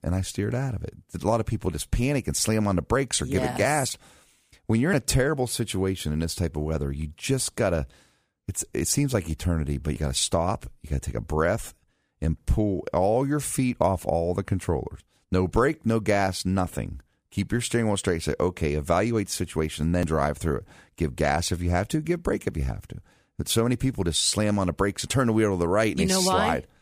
and i steered out of it a lot of people just panic and slam on the brakes or yes. give it gas when you're in a terrible situation in this type of weather you just got to it's it seems like eternity but you got to stop you got to take a breath and pull all your feet off all the controllers no brake no gas nothing Keep your steering wheel straight. Say, okay, evaluate the situation and then drive through it. Give gas if you have to. Give brake if you have to. But so many people just slam on the brakes, so turn the wheel to the right, and you know they slide.